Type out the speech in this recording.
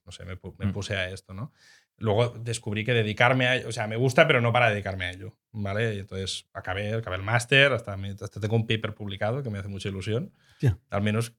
no sé, me puse a esto, ¿no? Luego descubrí que dedicarme a o sea, me gusta pero no para dedicarme a ello, ¿vale? Y entonces acabé, acabé el máster, hasta, me, hasta tengo un paper publicado que me hace mucha ilusión. Yeah. Al menos